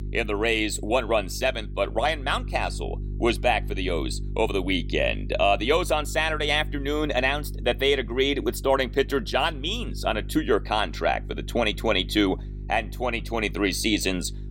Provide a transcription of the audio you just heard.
in the Rays' 1 run 7th, but Ryan Mountcastle was back for the O's over the weekend. Uh, the O's on Saturday afternoon announced that they had agreed with starting pitcher John Means on a two year contract for the 2022 and 2023 seasons,